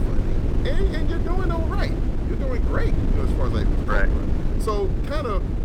and, and you're doing all right you're doing great you know as far as like with copra right. so kind of